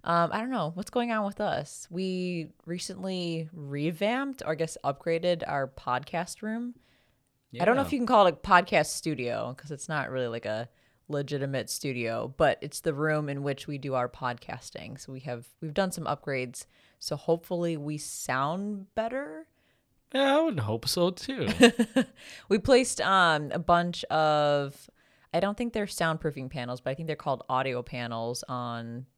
Um, I don't know what's going on with us. We recently revamped, or I guess upgraded our podcast room. Yeah. I don't know if you can call it a podcast studio cuz it's not really like a legitimate studio, but it's the room in which we do our podcasting. So we have we've done some upgrades, so hopefully we sound better. Yeah, I would hope so too. we placed um a bunch of I don't think they're soundproofing panels, but I think they're called audio panels on